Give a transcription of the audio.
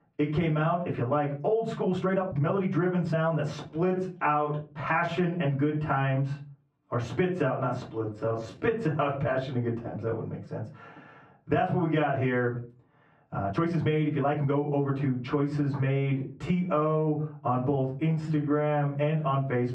It came out. If you like old school, straight up melody-driven sound that splits out passion and good times, or spits out, not splits out, spits out passion and good times. That wouldn't make sense. That's what we got here. Uh, choices made. If you like them, go over to Choices Made. T O. On both Instagram and on